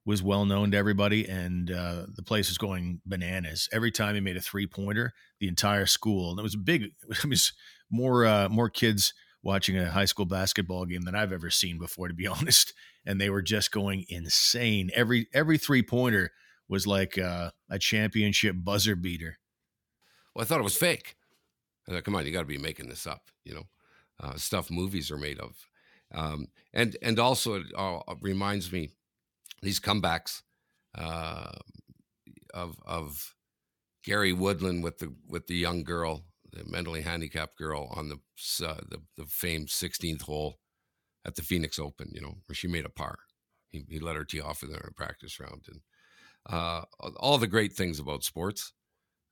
was well known to everybody and uh, the place was going bananas. Every time he made a three pointer, the entire school, and it was a big, I mean, more, uh, more kids. Watching a high school basketball game that I've ever seen before, to be honest, and they were just going insane. Every every three pointer was like uh, a championship buzzer beater. Well, I thought it was fake. I thought, come on, you got to be making this up. You know, uh, stuff movies are made of, um, and and also it uh, reminds me these comebacks uh, of of Gary Woodland with the with the young girl. The mentally handicapped girl on the uh, the the famed sixteenth hole at the Phoenix Open, you know, where she made a par, he, he let her tee off in there in a practice round, and uh, all the great things about sports,